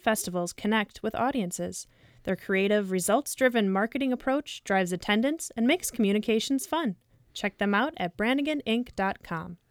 festivals connect with audiences. Their creative, results driven marketing approach drives attendance and makes communications fun. Check them out at branniganinc.com.